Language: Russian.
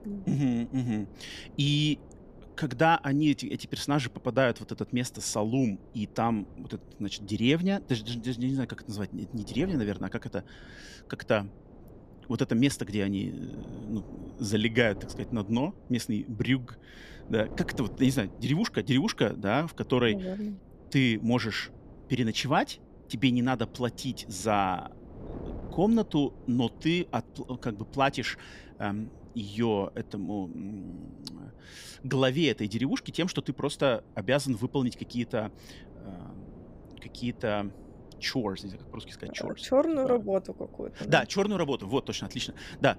uh-huh, uh-huh. и когда они эти, эти персонажи попадают в вот это место салум и там вот это значит деревня даже, даже, даже не знаю как это назвать не, не деревня наверное а как это как-то вот это место, где они ну, залегают, так сказать, на дно местный брюг, да, как это вот, я не знаю, деревушка, деревушка, да, в которой mm-hmm. ты можешь переночевать, тебе не надо платить за комнату, но ты от, как бы платишь э, ее этому э, главе этой деревушки тем, что ты просто обязан выполнить какие-то э, какие-то Chores, как по-русски сказать, chores, черную типа, работу какую-то. Да? Да? да, черную работу. Вот точно, отлично. Да,